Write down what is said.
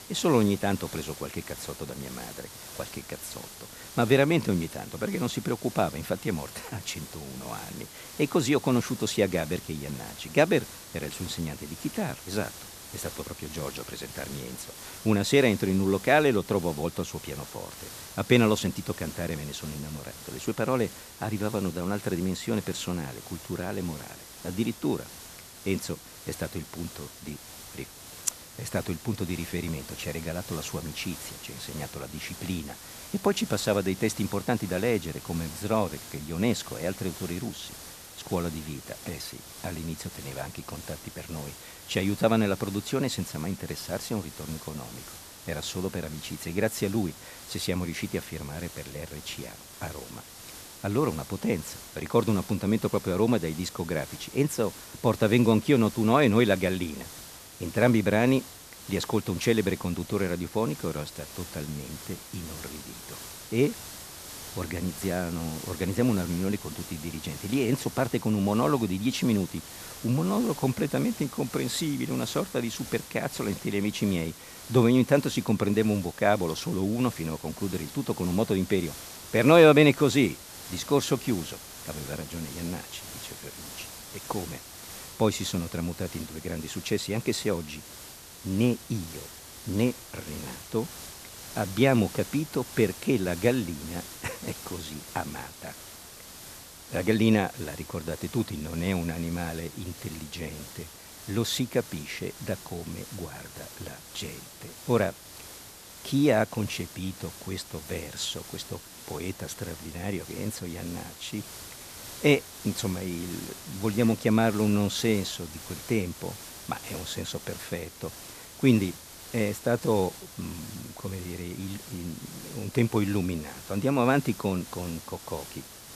e solo ogni tanto ho preso qualche cazzotto da mia madre. Qualche cazzotto, ma veramente ogni tanto, perché non si preoccupava, infatti è morta a 101 anni. E così ho conosciuto sia Gaber che Iannacci. Gaber era il suo insegnante di chitarra, esatto, è stato proprio Giorgio a presentarmi Enzo. Una sera entro in un locale e lo trovo avvolto al suo pianoforte. Appena l'ho sentito cantare me ne sono innamorato. Le sue parole arrivavano da un'altra dimensione personale, culturale e morale. Addirittura. Enzo è stato, il punto di, è stato il punto di riferimento. Ci ha regalato la sua amicizia, ci ha insegnato la disciplina. E poi ci passava dei testi importanti da leggere, come Zlorek, Ionesco e altri autori russi. Scuola di vita, eh sì, all'inizio teneva anche i contatti per noi. Ci aiutava nella produzione senza mai interessarsi a un ritorno economico. Era solo per amicizia. E grazie a lui ci siamo riusciti a firmare per l'RCA a Roma. Allora una potenza. Ricordo un appuntamento proprio a Roma dai discografici. Enzo porta vengo anch'io, notuno, no, e noi la gallina. Entrambi i brani li ascolta un celebre conduttore radiofonico e resta totalmente inorridito. E organizziamo una riunione con tutti i dirigenti. Lì Enzo parte con un monologo di dieci minuti, un monologo completamente incomprensibile, una sorta di supercazzola in stile amici miei, dove ogni tanto si comprendeva un vocabolo, solo uno, fino a concludere il tutto con un moto d'imperio. Per noi va bene così discorso chiuso, aveva ragione Iannacci, dice Ferrucci, e come poi si sono tramutati in due grandi successi, anche se oggi né io né Renato abbiamo capito perché la gallina è così amata. La gallina, la ricordate tutti, non è un animale intelligente, lo si capisce da come guarda la gente. Ora, chi ha concepito questo verso, questo Poeta straordinario che Enzo Iannacci, e insomma, il, vogliamo chiamarlo un non senso di quel tempo, ma è un senso perfetto. Quindi è stato mh, come dire il, in, un tempo illuminato. Andiamo avanti con, con, con Cocchi.